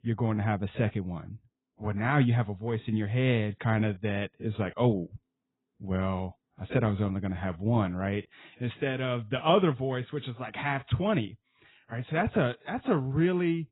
you're going to have a second one. Well, now you have a voice in your head, kind of that is like, "Oh, well, I said I was only going to have one, right?" Instead of the other voice, which is like half twenty, right? So that's a that's a really